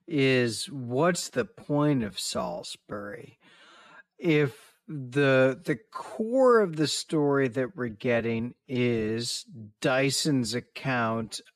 is what's the point of Salisbury, if the the core of the story that we're getting is Dyson's account